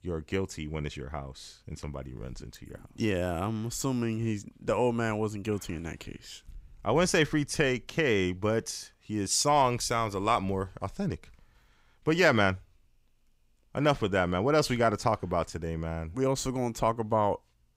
you're guilty when it's your house and somebody runs into your house. Yeah, I'm assuming he's the old man wasn't guilty in that case. I wouldn't say free take K, but his song sounds a lot more authentic. But yeah, man. Enough with that, man. What else we got to talk about today, man? We also gonna talk about